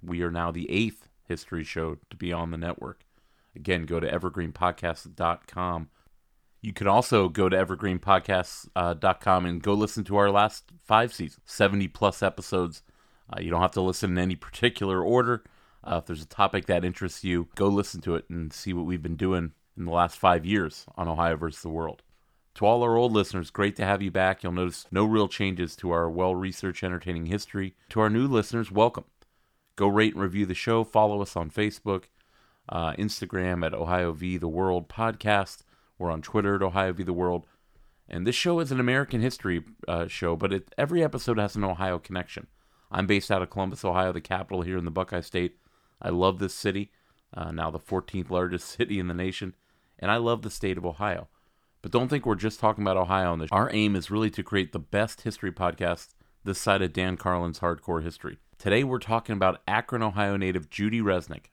we are now the eighth history show to be on the network. Again, go to evergreenpodcast.com. You can also go to evergreenpodcast.com and go listen to our last five seasons 70 plus episodes. Uh, you don't have to listen in any particular order. Uh, if there's a topic that interests you, go listen to it and see what we've been doing in the last five years on ohio versus the world. to all our old listeners, great to have you back. you'll notice no real changes to our well-researched, entertaining history. to our new listeners, welcome. go rate and review the show. follow us on facebook, uh, instagram at ohio v the world podcast. we're on twitter at ohio v the world. and this show is an american history uh, show, but it, every episode has an ohio connection. i'm based out of columbus, ohio, the capital here in the buckeye state. i love this city. Uh, now the 14th largest city in the nation. And I love the state of Ohio. But don't think we're just talking about Ohio. And this. Our aim is really to create the best history podcast this side of Dan Carlin's hardcore history. Today, we're talking about Akron, Ohio native Judy Resnick,